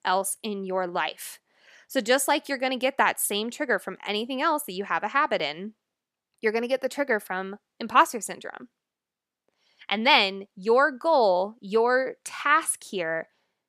else in your life. So, just like you're going to get that same trigger from anything else that you have a habit in, you're going to get the trigger from imposter syndrome. And then your goal, your task here